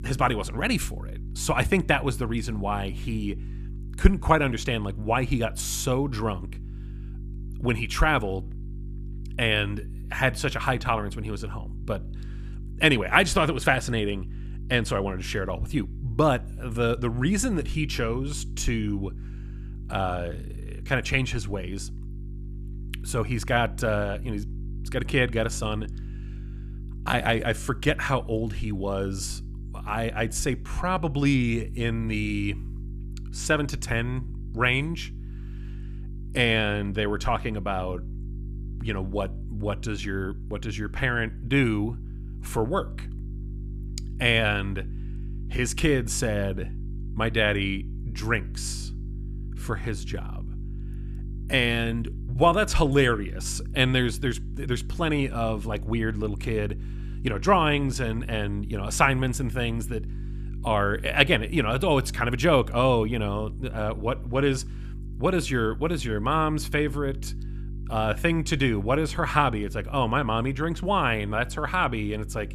his body wasn't ready for it so i think that was the reason why he couldn't quite understand like why he got so drunk when he traveled and had such a high tolerance when he was at home but Anyway, I just thought that was fascinating, and so I wanted to share it all with you. But the the reason that he chose to uh, kind of change his ways, so he's got uh, you know he's, he's got a kid, got a son. I, I, I forget how old he was. I would say probably in the seven to ten range, and they were talking about you know what what does your what does your parent do for work and his kid said my daddy drinks for his job and while that's hilarious and there's there's there's plenty of like weird little kid you know drawings and and you know assignments and things that are again you know oh it's kind of a joke oh you know uh, what what is what is your what is your mom's favorite? uh thing to do what is her hobby it's like oh my mommy drinks wine that's her hobby and it's like